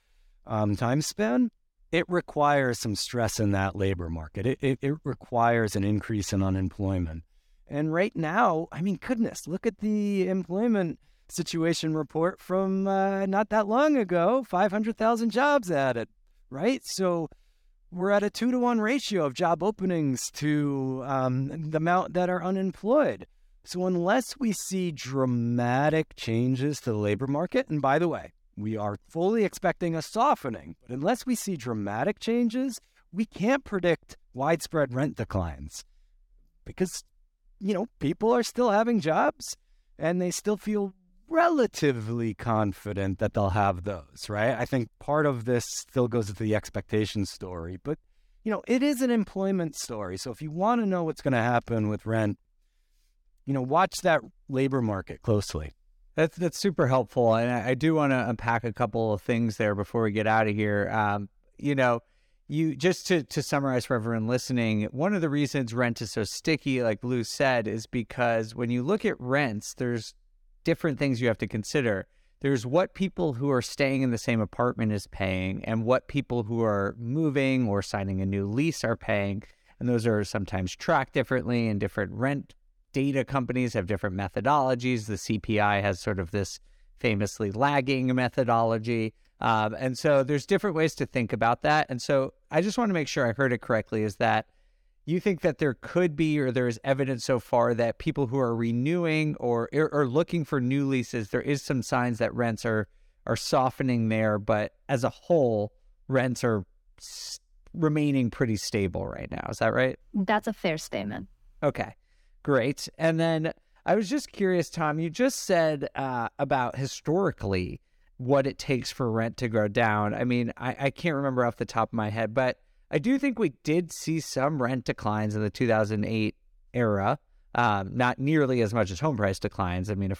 um, time span, it requires some stress in that labor market. It, it, it requires an increase in unemployment. And right now, I mean, goodness, look at the employment situation report from uh, not that long ago 500,000 jobs added, right? So we're at a two to one ratio of job openings to um, the amount that are unemployed. So, unless we see dramatic changes to the labor market, and by the way, we are fully expecting a softening, but unless we see dramatic changes, we can't predict widespread rent declines because you know people are still having jobs and they still feel relatively confident that they'll have those right i think part of this still goes to the expectation story but you know it is an employment story so if you want to know what's going to happen with rent you know watch that labor market closely that's that's super helpful and i, I do want to unpack a couple of things there before we get out of here um, you know you just to, to summarize for everyone listening one of the reasons rent is so sticky like lou said is because when you look at rents there's different things you have to consider there's what people who are staying in the same apartment is paying and what people who are moving or signing a new lease are paying and those are sometimes tracked differently and different rent data companies have different methodologies the cpi has sort of this famously lagging methodology um, and so there's different ways to think about that and so I just want to make sure I heard it correctly, is that you think that there could be or there is evidence so far that people who are renewing or or looking for new leases, there is some signs that rents are are softening there. But as a whole, rents are remaining pretty stable right now. Is that right? That's a fair statement, okay. great. And then I was just curious, Tom, you just said uh, about historically, what it takes for rent to grow down. I mean, I, I can't remember off the top of my head, but I do think we did see some rent declines in the 2008 era, um, not nearly as much as home price declines. I mean, a